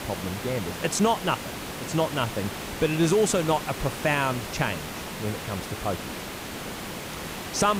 problem gamblers. It's not nothing. It's not nothing. But it is also not a profound change when it comes to pokies.